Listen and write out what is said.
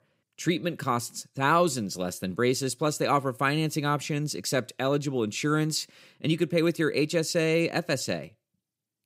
Treatment costs thousands less than braces, plus, they offer financing options, accept eligible insurance, and you could pay with your HSA, FSA.